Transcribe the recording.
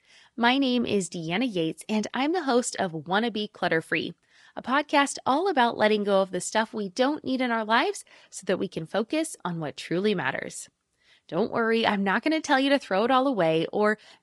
My name is Deanna Yates, and I'm the host of Wanna Be Clutter Free, a podcast all about letting go of the stuff we don't need in our lives so that we can focus on what truly matters. Don't worry, I'm not going to tell you to throw it all away or